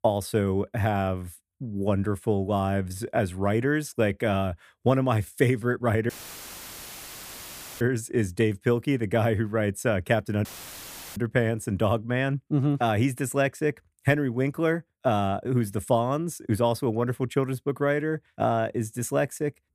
also have wonderful lives as writers like uh, one of my favorite writers is dave pilkey the guy who writes uh, captain underpants and dog man mm-hmm. uh, he's dyslexic Henry Winkler, uh, who's the Fawns, who's also a wonderful children's book writer, uh, is dyslexic.